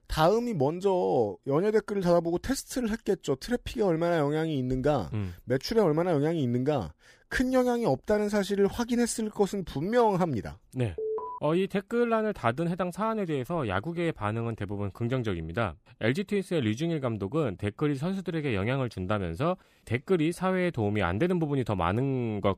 다음이 먼저 연예 댓글을 닫아보고 테스트를 했겠죠. 트래픽에 얼마나 영향이 있는가, 음. 매출에 얼마나 영향이 있는가, 큰 영향이 없다는 사실을 확인했을 것은 분명합니다. 네. 어, 이 댓글란을 닫은 해당 사안에 대해서 야구계의 반응은 대부분 긍정적입니다. LG 트윈스의 리중일 감독은 댓글이 선수들에게 영향을 준다면서 댓글이 사회에 도움이 안 되는 부분이 더 많은 것